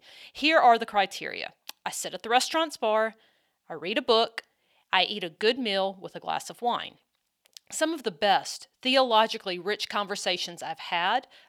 Here are the criteria. I sit at the restaurant's bar, I read a book, I eat a good meal with a glass of wine. Some of the best theologically rich conversations I've had